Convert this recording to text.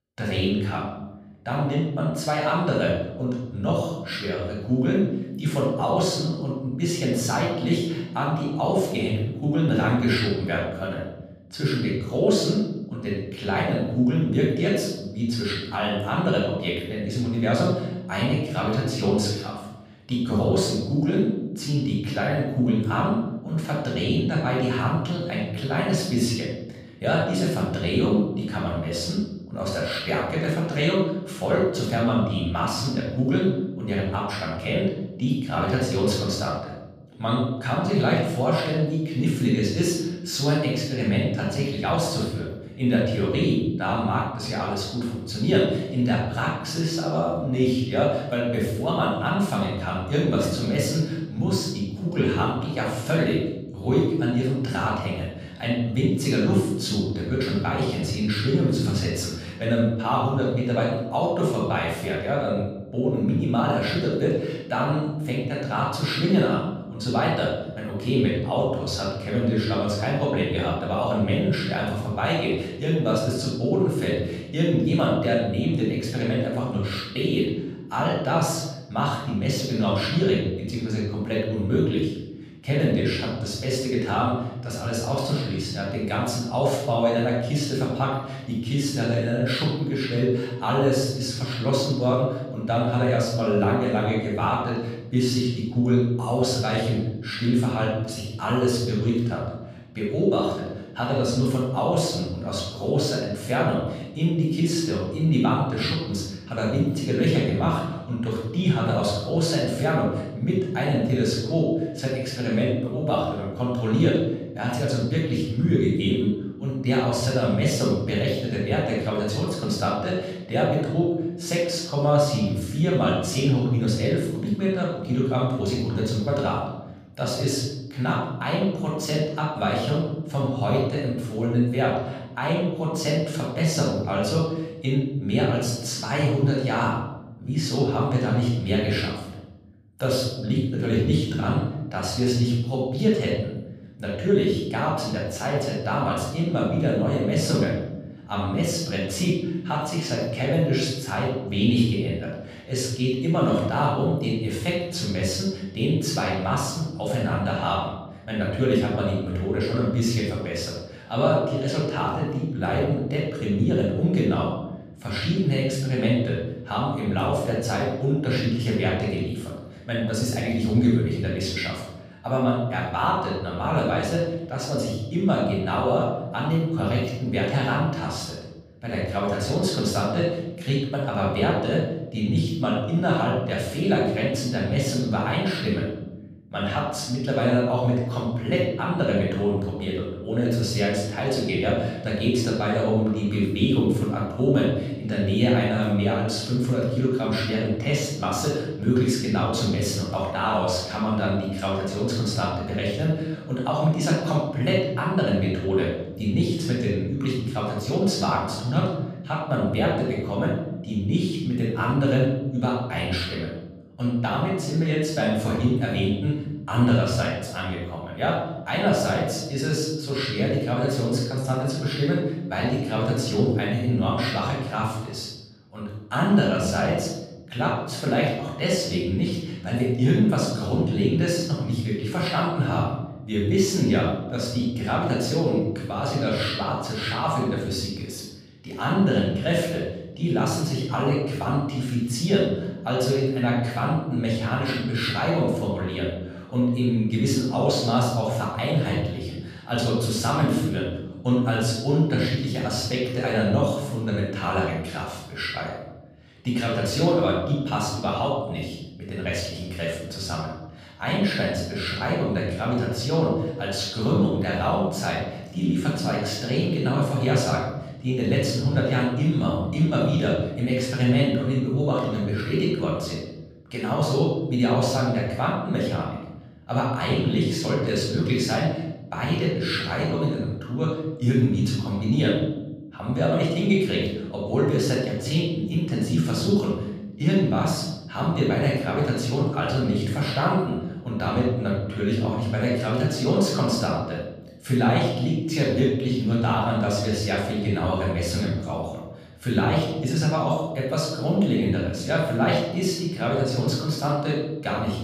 drehen kann dann nimmt man zwei andere und noch schwerere Kugeln, die von außen und ein bisschen seitlich an die aufgehängten Kugeln rangeschoben werden können. Zwischen den großen und den kleinen Kugeln wirkt jetzt, wie zwischen allen anderen Objekten in diesem Universum, eine Gravitationskraft. Die großen Kugeln ziehen die kleinen Kugeln an und verdrehen dabei die Hantel ein kleines bisschen. Ja, diese Verdrehung, die kann man messen. Und aus der Stärke der Verdrehung folgt, sofern man die Massen der Kugeln und ihren Abstand kennt, die Gravitationskonstante. Man kann sich leicht vorstellen, wie knifflig es ist, so ein Experiment tatsächlich auszuführen. In der Theorie, da mag das ja alles gut funktionieren, in der Praxis aber nicht, ja, weil bevor man anfangen kann, irgendwas zu messen, muss die Kugelhandel ja völlig ruhig an ihrem Draht hängen. Ein winziger Luftzug, der wird schon reichen, sie in Schwingung zu versetzen. Wenn ein paar hundert Meter weit ein Auto vorbeifährt, ja, dann Boden minimal erschüttert wird, dann fängt der Draht zu schwingen an und so weiter. Wenn okay, mit Autos hat Cavendish damals kein Problem gehabt, aber auch ein Mensch, der einfach vorbeigeht, irgendwas, das zu Boden fällt, irgendjemand, der neben dem Experiment einfach nur steht, all das macht die Messung enorm schwierig bzw. komplett unmöglich. Cavendish hat das Beste getan, das alles auszuschließen. Er hat den ganzen Aufbau in einer Kiste verpackt, die Kiste hat er in einen Schuppen gestellt, alles ist verschlossen worden und dann hat er erstmal lange, lange gewartet, bis sich die Kugeln ausreichend. Stillverhalten, bis sich alles beruhigt hat. Beobachtet hat er das nur von außen und aus großer Entfernung. In die Kiste und in die Wand des Schuppens hat er winzige Löcher gemacht und durch die hat er aus großer Entfernung mit einem Teleskop sein Experiment beobachtet und kontrolliert. Er hat sich also wirklich Mühe gegeben und der aus seiner Messung berechnete Wert der Gravitationskonstante, der betrug 6,74 mal 10 hoch minus 11 Kubikmeter pro Kilogramm pro Sekunde zum Quadrat. Das ist knapp ein Prozent Abweichung vom heute empfohlenen Wert, ein Prozent Verbesserung also in mehr als 200 Jahren. Wieso haben wir da nicht mehr geschafft? Das liegt natürlich nicht dran, dass wir es nicht probiert hätten. Natürlich gab es in der Zeit seit damals immer wieder neue Messungen. Am Messprinzip hat sich seit Cavendish's Zeit wenig geändert. Es geht immer noch darum, den Effekt zu messen, den zwei Massen aufeinander haben. Meine, natürlich hat man die Methode schon ein bisschen verbessert, aber die Resultate, die bleiben deprimierend ungenau. Verschiedene Experimente haben im Lauf der Zeit unterschiedliche Werte geliefert. Ich meine, das ist eigentlich nicht ungewöhnlich in der Wissenschaft, aber man erwartet normalerweise, dass man sich immer genauer an den korrekten Wert herantastet. Bei der Gravitationskonstante kriegt man aber Werte, die nicht mal innerhalb der Fehlergrenzen der Messung übereinstimmen. Man hat mittlerweile dann auch mit komplett anderen Methoden probiert und ohne zu sehr ins Detail zu gehen. Ja, da geht es dabei darum, die Bewegung von Atomen in der Nähe einer mehr als 500 Kilogramm schweren Testmasse möglichst genau zu messen und auch daraus kann man dann die Gravitationskonstante berechnen. Und auch mit dieser komplett anderen Methode, die nichts mit den üblichen Gravitationswagen zu tun hat, hat man Werte bekommen, die nicht mit den anderen übereinstimmen. Und damit sind wir jetzt beim vorhin erwähnten andererseits angekommen, ja? Einerseits ist es so schwer, die Gravitationskonstante zu bestimmen, weil die Gravitation eine enorm schwache Kraft ist. Und andererseits klappt's vielleicht auch deswegen nicht, weil wir irgendwas Grundlegendes noch nicht wirklich verstanden haben. Wir wissen ja, dass die Gravitation quasi das schwarze Schaf in der Physik ist. Die anderen Kräfte, die lassen sich alle quantifizieren, also in einer quantenmechanischen Beschreibung formulieren und in gewissen Ausmaß auch vereinheitlichen, also zusammenführen und als unterschiedliche Aspekte einer noch fundamentaleren Kraft beschreiben. Die Gravitation aber, die passt überhaupt nicht mit den restlichen Kräften zusammen. Einsteins Beschreibung der Gravitation als Krümmung der Raumzeit, die liefert zwar extrem genaue Vorhersagen, die in den letzten 100 Jahren immer und immer wieder im Experiment und in Beobachtungen bestätigt worden sind. Genauso wie die Aussagen der Quantenmechanik. Aber eigentlich sollte es möglich sein, beide Beschreibungen der Natur irgendwie zu kombinieren haben wir aber nicht hingekriegt, obwohl wir es seit Jahrzehnten intensiv versuchen. Irgendwas haben wir bei der Gravitation also nicht verstanden und damit natürlich auch nicht bei der Gravitationskonstante. Vielleicht liegt es ja wirklich nur daran, dass wir sehr viel genauere Messungen brauchen. Vielleicht ist es aber auch etwas Grundlegenderes, ja. Vielleicht ist die Gravitationskonstante gar nicht